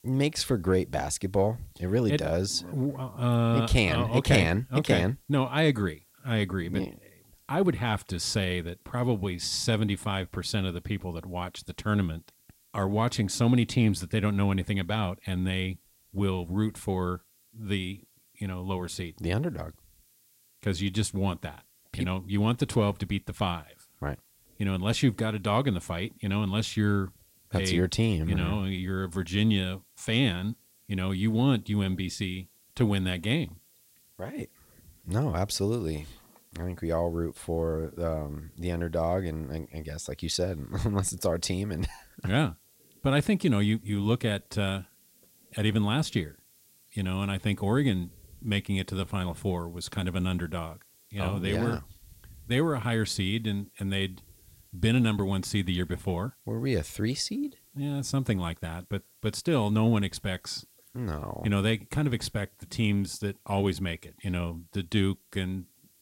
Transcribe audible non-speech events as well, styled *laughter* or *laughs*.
Makes for great basketball. It really it, does. Uh, it can. Oh, okay. It can. Okay. It can. No, I agree. I agree. But yeah. I would have to say that probably seventy-five percent of the people that watch the tournament are watching so many teams that they don't know anything about, and they will root for the you know lower seat, the underdog, because you just want that. He, you know, you want the twelve to beat the five. Right. You know, unless you've got a dog in the fight. You know, unless you're. That's a, your team, you right? know. You're a Virginia fan, you know. You want UMBC to win that game, right? No, absolutely. I think we all root for um the underdog, and I guess, like you said, *laughs* unless it's our team, and *laughs* yeah. But I think you know, you you look at uh at even last year, you know, and I think Oregon making it to the Final Four was kind of an underdog. You know, oh, they yeah. were they were a higher seed, and and they'd been a number one seed the year before were we a three seed yeah something like that but but still no one expects no you know they kind of expect the teams that always make it you know the duke and